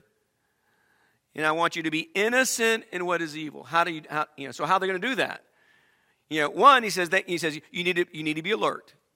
and i want you to be innocent in what is evil how do you how, you know so how are they going to do that you know, one he says that he says you need to you need to be alert